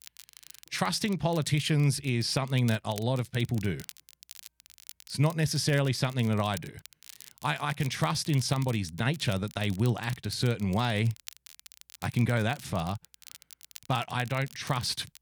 Trusting politicians is something that a lot of people do. It's not necessarily something that I do. I, I can trust in somebody's nature that they will act a certain way. I can go that far. But I don't trust,